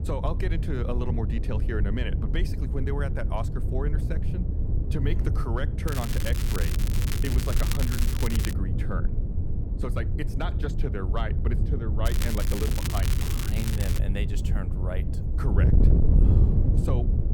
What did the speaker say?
So I'll get into a little more detail here in a minute. But basically, when they were at that Oscar 4 intersection, to mm-hmm. make the correct turn onto X-ray, it was like a 120-degree turn. So it's like it's not just to their right, but it's to their right and like a little behind them. Behind them, and they just turned right. Correct. Oh. So